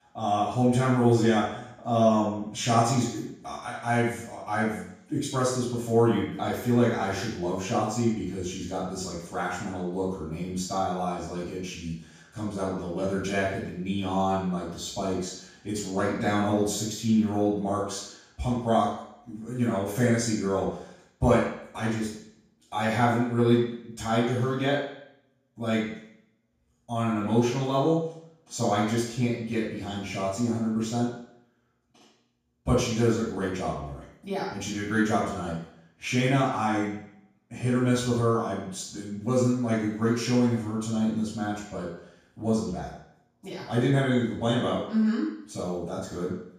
hometown rules, yeah. Um, Shotzi's good. I've. I've expressed this before you i feel like i should love shotzi because she's got this like thrash metal look her name stylized like it she comes out with a leather jacket the neon like the spikes it's right down old 16 year old marks punk rock you know fantasy girl but i just i haven't really tied to her yet like on an emotional level so i just can't get behind shotzi 100 percent but she does a great job in the ring. Yeah. And she did a great job tonight. Shayna, I hit or miss with her. I, it wasn't like a great showing of her tonight in this match, but wasn't bad. Yeah. I didn't have anything to complain about. Mm-hmm. So that's good.